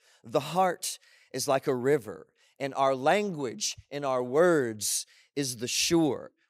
The heart is like a river, and our language and our words is the shore,